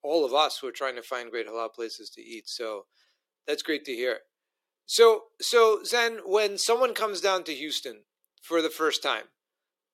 all of us who are trying to find great halal places to eat. So that's great to hear. So, so Zen, when someone comes down to Houston for the first time,